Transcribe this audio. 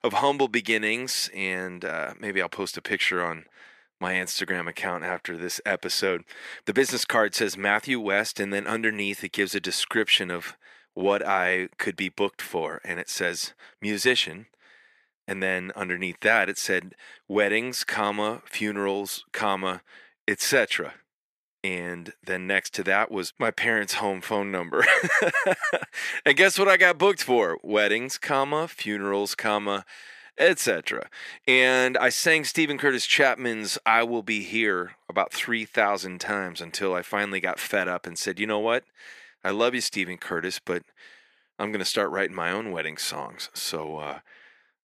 of humble beginnings and uh, maybe i'll post a picture on my instagram account after this episode the business card says matthew west and then underneath it gives a description of what i could be booked for and it says musician and then underneath that it said weddings comma funerals comma etc and then next to that was my parents' home phone number. and guess what I got booked for? Weddings, comma funerals, comma etc. And I sang Stephen Curtis Chapman's "I Will Be Here" about three thousand times until I finally got fed up and said, "You know what? I love you, Stephen Curtis, but I'm going to start writing my own wedding songs." So uh,